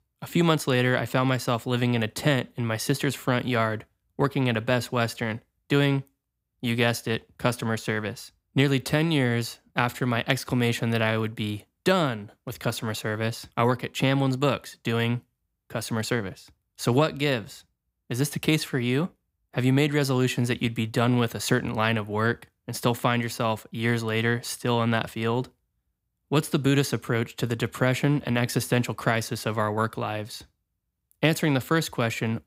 a few months later I found myself living in a tent in my sister's front yard, working at a best Western, doing you guessed it, customer service. Nearly 10 years after my exclamation that I would be done with customer service, I work at Chamlin's Books doing customer service. So, what gives? Is this the case for you? Have you made resolutions that you'd be done with a certain line of work and still find yourself years later still in that field? What's the Buddhist approach to the depression and existential crisis of our work lives? Answering the first question,